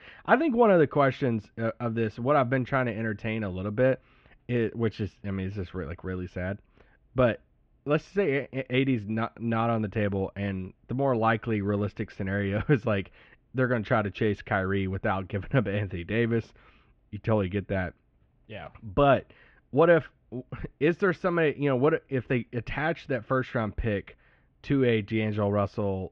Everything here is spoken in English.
I think one of the questions of this, what I've been trying to entertain a little bit, it, which is, I mean, it's just re- like really sad. But let's say 80s not not on the table, and the more likely, realistic scenario is like they're going to try to chase Kyrie without giving up Anthony Davis. You totally get that. Yeah. But what if is there somebody you know? What if they attach that first round pick? to a D'Angelo Russell,